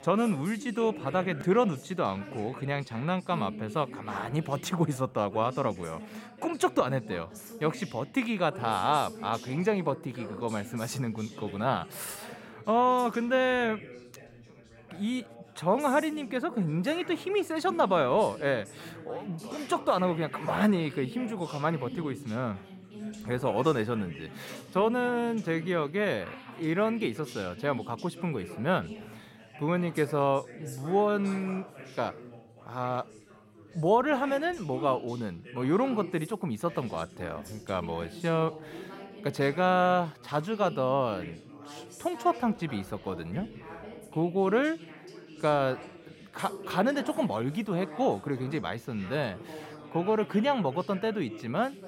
저는 울지도 바닥에 들어눕지도 않고 그냥 장난감 앞에서 가만히 버티고 있었다고 하더라고요 꿈쩍도 안 했대요 역시 버티기가 다아 굉장히 버티기 그거 말씀하시는 거구나 어 근데 이 정하리님께서 굉장히 또 힘이 세셨나봐요. 예, 어, 꿈쩍도 안 하고 그냥 가만히 그힘 주고 가만히 버티고 있으면 그래서 얻어내셨는지. 저는 제 기억에 이런 게 있었어요. 제가 뭐 갖고 싶은 거 있으면 부모님께서 무언, 그까아 뭐를 하면은 뭐가 오는 뭐요런 것들이 조금 있었던 것 같아요. 그러니까 뭐 시험, 그니까 제가 자주 가던 통초탕 집이 있었거든요. 그거를, 그니까, 가, 는데 조금 멀기도 했고, 그리고 굉장히 맛있었는데, 그거를 그냥 먹었던 때도 있지만,